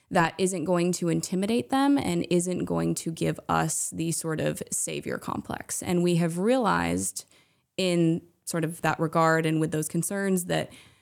that isn't going to intimidate them and isn't going to give us the sort of savior complex. And we have realized in Sort of that regard, and with those concerns, that